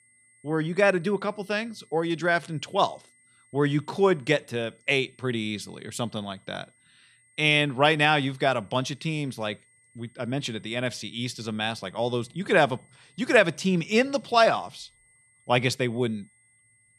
where you got to do a couple things, or are you drafting twelfth where you could get to eight pretty easily or something like that? And right now you've got a bunch of teams like we I mentioned it, the NFC East is a mess, like all those you could have a you could have a team in the playoffs. Well I guess they wouldn't